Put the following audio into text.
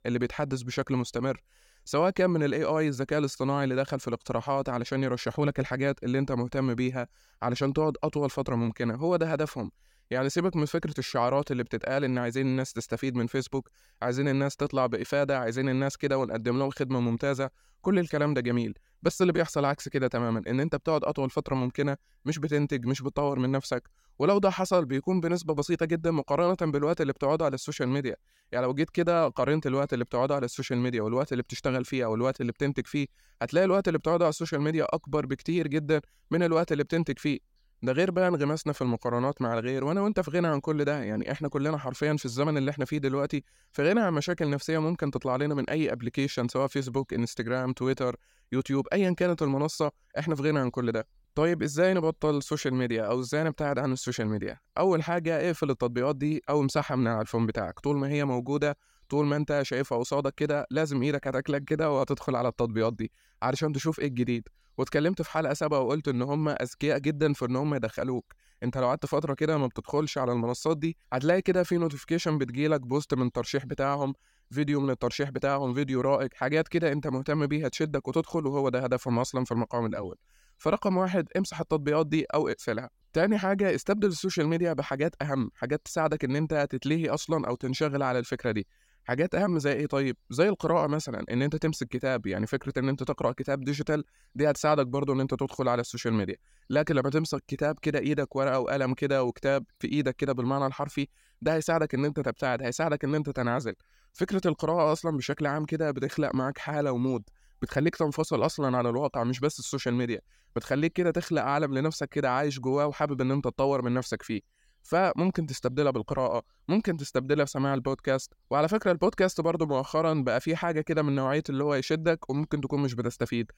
اللي بيتحدث بشكل مستمر. سواء كان من الاي اي الذكاء الاصطناعي اللي دخل في الاقتراحات علشان يرشحولك الحاجات اللي انت مهتم بيها علشان تقعد اطول فتره ممكنه هو ده هدفهم يعني سيبك من فكره الشعارات اللي بتتقال ان عايزين الناس تستفيد من فيسبوك عايزين الناس تطلع بافاده عايزين الناس كده ونقدم لهم خدمه ممتازه كل الكلام ده جميل بس اللي بيحصل عكس كده تماما ان انت بتقعد اطول فتره ممكنه مش بتنتج مش بتطور من نفسك ولو ده حصل بيكون بنسبه بسيطه جدا مقارنه بالوقت اللي بتقعده على السوشيال ميديا يعني لو جيت كده قارنت الوقت اللي بتقعده على السوشيال ميديا والوقت اللي بتشتغل فيه او الوقت اللي بتنتج فيه هتلاقي الوقت اللي بتقعده على السوشيال ميديا اكبر بكتير جدا من الوقت اللي بتنتج فيه ده غير بقى انغماسنا في المقارنات مع الغير وانا وانت في غنى عن كل ده يعني احنا كلنا حرفيا في الزمن اللي احنا فيه دلوقتي في غنى عن مشاكل نفسيه ممكن تطلع لنا من اي ابلكيشن سواء فيسبوك انستجرام تويتر يوتيوب ايا كانت المنصه احنا في غنى عن كل ده طيب ازاي نبطل السوشيال ميديا او ازاي نبتعد عن السوشيال ميديا اول حاجه اقفل التطبيقات دي او امسحها من على الفون بتاعك طول ما هي موجوده طول ما انت شايفها قصادك كده لازم ايدك هتاكلك كده وهتدخل على التطبيقات دي علشان تشوف ايه الجديد واتكلمت في حلقه سابقه وقلت ان هم اذكياء جدا في ان هم يدخلوك انت لو قعدت فتره كده ما بتدخلش على المنصات دي هتلاقي كده في نوتيفيكيشن بتجيلك بوست من ترشيح بتاعهم فيديو من الترشيح بتاعهم فيديو رائك حاجات كده انت مهتم بيها تشدك وتدخل وهو ده هدفهم اصلا في المقام الاول فرقم واحد امسح التطبيقات دي او اقفلها تاني حاجه استبدل السوشيال ميديا بحاجات اهم حاجات تساعدك ان انت تتلهي اصلا او تنشغل على الفكره دي حاجات اهم زي ايه طيب زي القراءه مثلا ان انت تمسك كتاب يعني فكره ان انت تقرا كتاب ديجيتال دي هتساعدك برضو ان انت تدخل على السوشيال ميديا لكن لما تمسك كتاب كده ايدك ورقه وقلم كده وكتاب في ايدك كده بالمعنى الحرفي ده هيساعدك ان انت تبتعد هيساعدك ان انت تنعزل فكره القراءه اصلا بشكل عام كده بتخلق معاك حاله ومود بتخليك تنفصل اصلا عن الواقع مش بس السوشيال ميديا بتخليك كده تخلق عالم لنفسك كده عايش جواه وحابب ان انت تطور من نفسك فيه فممكن تستبدلها بالقراءة ممكن تستبدلها بسماع البودكاست وعلى فكرة البودكاست برضو مؤخرا بقى فيه حاجة كده من نوعية اللي هو يشدك وممكن تكون مش بتستفيد